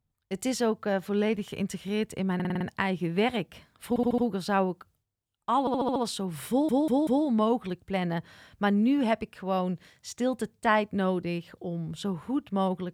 Het is ook uh, volledig geïntegreerd in mijn eigen werk. Vroeger zou ik. Alles zo vol mogelijk plannen. Maar nu heb ik gewoon stilte tijd nodig om zo goed